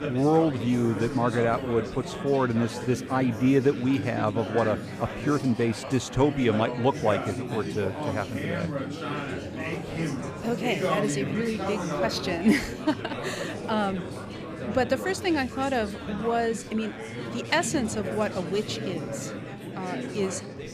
worldview that Margaret Atwood puts forward and this this idea that we have of what a, a Puritan based dystopia might look like if it were to to happen today. Okay, that is a really big question. um, but the first thing I thought of was, I mean, the essence of what a witch is uh, is